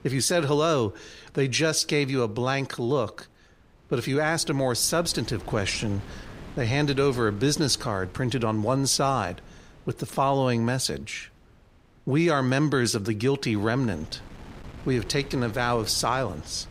If you said hello, they just gave you a blank look. But if you asked a more substantive question, they handed over a business card printed on one side with the following message. We are members of the guilty remnant we have taken a vow of silence